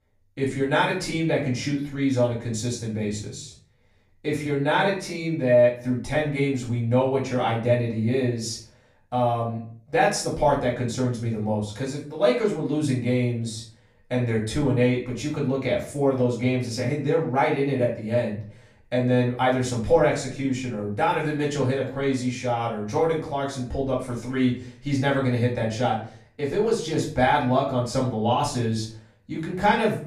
if you're not a team that can shoot threes on a consistent basis, if you're not a team that through 10 games we know what your identity is, um, that's the part that concerns me the most because if the Lakers were losing games and they're two and eight, but you could look at four of those games and say, hey, they're right in it at the end. And then either some poor execution or Donovan Mitchell hit a crazy shot or Jordan Clarkson pulled up for three. He's never going to hit that shot. If it was just bad luck on some of the losses, you can kind of